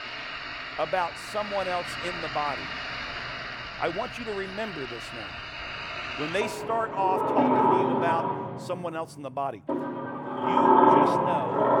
about someone else in the body, I want you to remember this now. When they start off talking to you about someone else in the body, you just know.